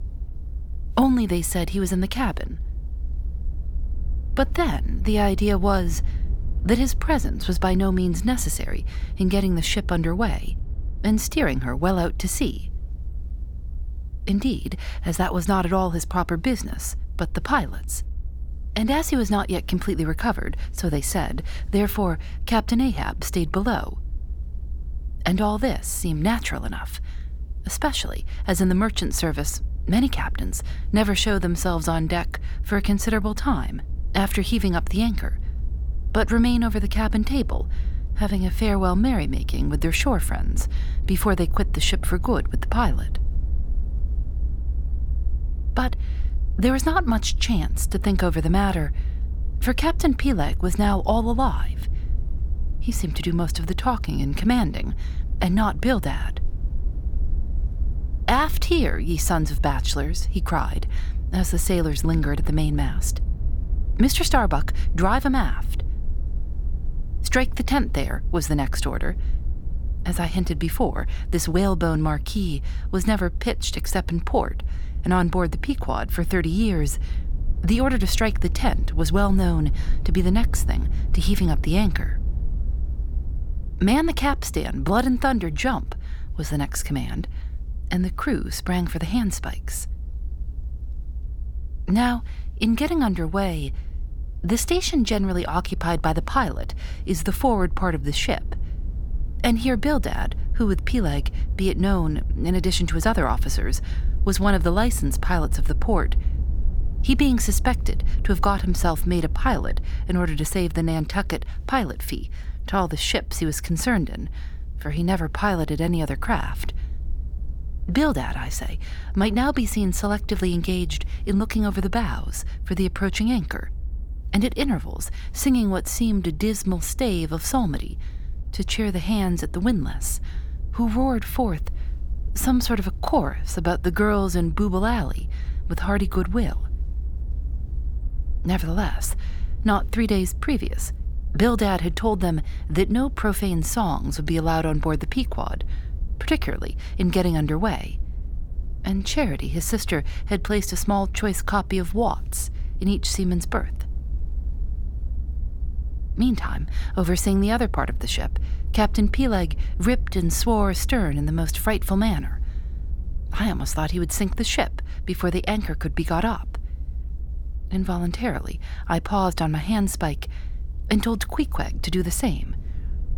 Only they said he was in the cabin. But then the idea was that his presence was by no means necessary in getting the ship under way. And steering her well out to sea. Indeed, as that was not at all his proper business, but the pilot's, and as he was not yet completely recovered, so they said, therefore Captain Ahab stayed below. And all this seemed natural enough, especially as in the merchant service, many captains never show themselves on deck for a considerable time after heaving up the anchor, but remain over the cabin table having a farewell merrymaking with their shore friends before they quit the ship for good with the pilot but there was not much chance to think over the matter for captain peleg was now all alive he seemed to do most of the talking and commanding and not bildad aft here ye sons of bachelors he cried as the sailors lingered at the mainmast mister starbuck drive em aft Strike the tent there, was the next order. As I hinted before, this whalebone marquee was never pitched except in port and on board the Pequod for thirty years. The order to strike the tent was well known to be the next thing to heaving up the anchor. Man the capstan, blood and thunder, jump, was the next command, and the crew sprang for the handspikes. Now, in getting under way, the station generally occupied by the pilot is the forward part of the ship, and here Bildad, who with Peleg, be it known, in addition to his other officers, was one of the licensed pilots of the port-he being suspected to have got himself made a pilot in order to save the Nantucket pilot fee to all the ships he was concerned in, for he never piloted any other craft-Bildad, I say, might now be seen selectively engaged in looking over the bows for the approaching anchor and at intervals singing what seemed a dismal stave of psalmody to cheer the hands at the windlass, who roared forth some sort of a chorus about the girls in Boobal Alley with hearty goodwill. Nevertheless, not three days previous, Bildad had told them that no profane songs would be allowed on board the Pequod, particularly in getting under way, and Charity, his sister, had placed a small choice copy of Watts in each seaman's berth. Meantime, overseeing the other part of the ship, Captain Peleg ripped and swore astern in the most frightful manner. I almost thought he would sink the ship before the anchor could be got up. Involuntarily, I paused on my handspike and told Queequeg to do the same,